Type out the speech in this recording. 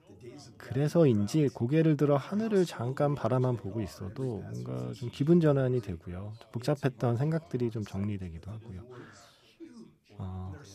그래서인지 고개를 들어 하늘을 잠깐 바라만 보고 있어도 뭔가 좀 기분 전환이 되고요. 복잡했던 생각들이 좀 정리되기도 하고요. 어...